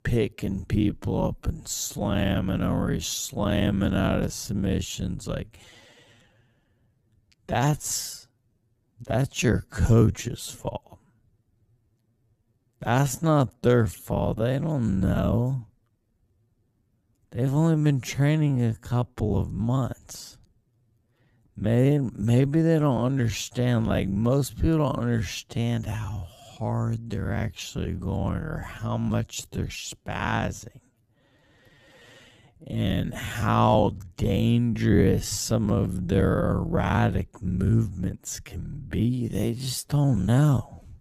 picking people up and slamming, or he's slamming out of submissions, like that's that's your coach's fault. That's not their fault. They don't know. They've only been training a couple of months. Maybe, maybe they don't understand. Like most people don't understand how hard they're actually going or how much they're spazzing, and how dangerous some of their erratic movements can be. They just don't know.